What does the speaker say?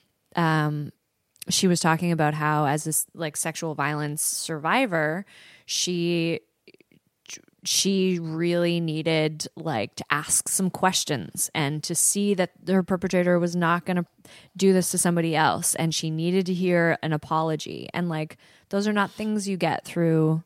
she was talking about how, as this like sexual violence survivor, she, she really needed, like, to ask some questions and to see that her perpetrator was not going to do this to somebody else. And she needed to hear an apology. And like, those are not things you get through